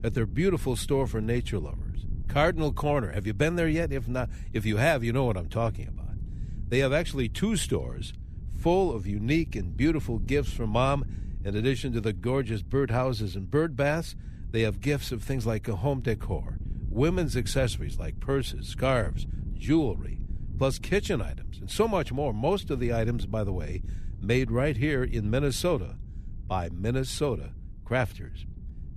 at their beautiful store for nature lovers. Cardinal Corner, have you been there yet? If not if you have, you know what I'm talking about. They have actually two stores full of unique and beautiful gifts for mom, in addition to the gorgeous bird houses and bird baths, they have gifts of things like a home decor, women's accessories like purses, scarves, jewelry, plus kitchen items, and so much more, most of the items by the way Made right here in Minnesota by Minnesota Crafters.